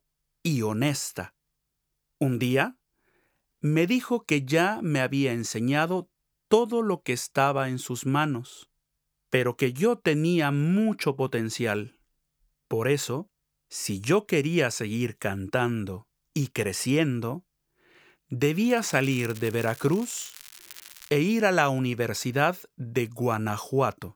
y honesta. Un día me dijo que ya me había enseñado todo lo que estaba en sus manos pero que yo tenía mucho potencial por eso si yo quería seguir cantando y creciendo debía salir de veracruz e ir a la universidad de guanajuato